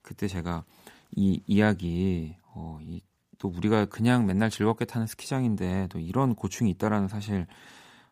그때 제가 이 이야기 어, 이, 또 우리가 그냥 맨날 즐겁게 타는 스키장인데 또 이런 고충이 있다라는 사실